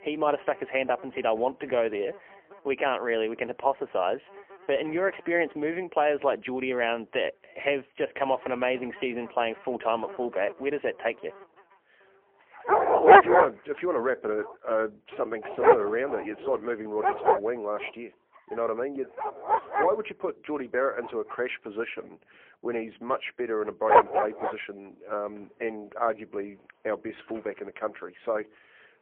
He might have stuck his hand up and said I want to go there We can't really We can hypothesise but in your experience, moving players like Geordie around that have just come off an amazing season playing full time at fullback, where does that take you? Well, if you want to if you want to wrap it up, uh, something similar around it, it's like moving Roger to the wing last year. You know what I mean? You, why would you put Geordie Barrett into a crash position when he's much better in a broken play position um, and arguably our best fullback in the country? So,